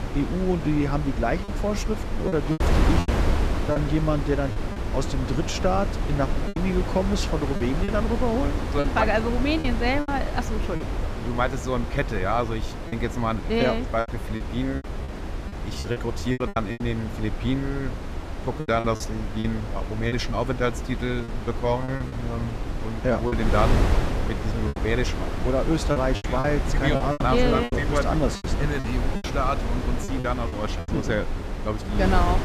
EU und die haben die gleichen Vorschriften oder dürfte ich? Dann jemand, der dann aus dem Drittstaat in, nach Rumänien gekommen ist, von Rumänien dann rüberholen? Frage, also Rumänien selber, achso, Entschuldigung. Du meintest so eine Kette, ja? Also ich denke jetzt mal an das äh. Beispiel Philippinen. Ich rekrutiere dann in den Philippinen, gucke dann, dass die den rumänischen Aufenthaltstitel bekommen ähm, und ja. hole den dann mit diesem rumänischen. Aufenthalt. Oder Österreich, Schweiz, ja. keine ja. Ahnung. Man ja. Ja. Also ja. Also anders in ist, in ja. den EU-Staat und, und ziehen dann nach Deutschland. So ist ja, ja glaube ich, die. Genau,